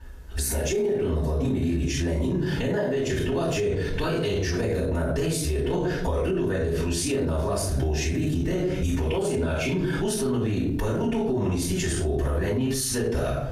Значението на Владимир Илич Ленин е най-вече в това, че той е човекът на действието, който доведе в Русия на власт болшевиките и по този начин установи първото комунистическо управление в света.